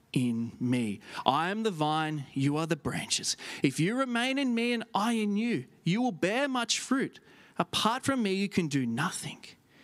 in me. I am the vine, you are the branches. If you remain in me and I in you, you will bear much fruit. Apart from me, you can do nothing.